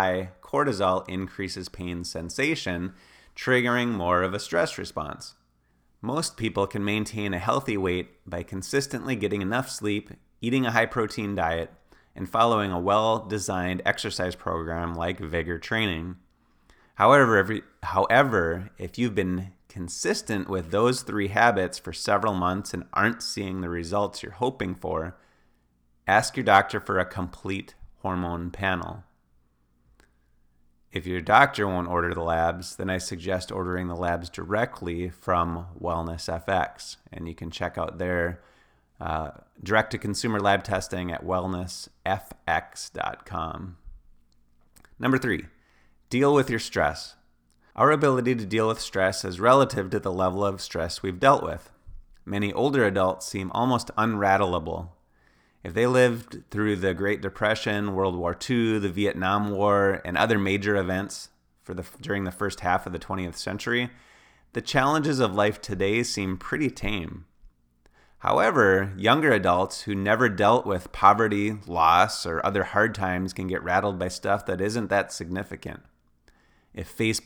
cortisol increases pain sensation. Triggering more of a stress response. Most people can maintain a healthy weight by consistently getting enough sleep, eating a high protein diet, and following a well designed exercise program like Vigor Training. However, if you've been consistent with those three habits for several months and aren't seeing the results you're hoping for, ask your doctor for a complete hormone panel. If your doctor won't order the labs, then I suggest ordering the labs directly from Wellness FX. And you can check out their uh, direct to consumer lab testing at wellnessfx.com. Number three, deal with your stress. Our ability to deal with stress is relative to the level of stress we've dealt with. Many older adults seem almost unrattleable. If they lived through the Great Depression, World War II, the Vietnam War, and other major events for the, during the first half of the 20th century, the challenges of life today seem pretty tame. However, younger adults who never dealt with poverty, loss, or other hard times can get rattled by stuff that isn't that significant. If